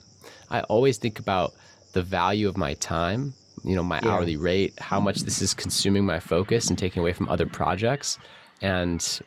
I always think about the value of my time, you know, my yeah. hourly rate, how much this is consuming my focus and taking away from other projects. And